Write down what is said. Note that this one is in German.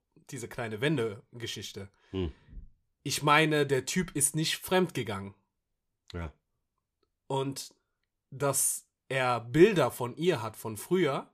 diese kleine Wendegeschichte. Hm. Ich meine, der Typ ist nicht fremdgegangen. Ja. Und dass er Bilder von ihr hat von früher,